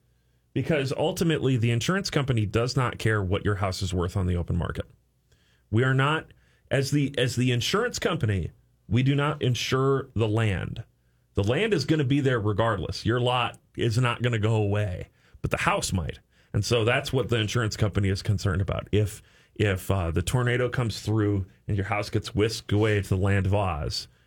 Because ultimately the insurance company does not care what your house is worth on the open market. We are not as the as the insurance company, we do not insure the land. The land is going to be there regardless. Your lot is not going to go away, but the house might. And so that's what the insurance company is concerned about. If, if uh, the tornado comes through and your house gets whisked away to the land of Oz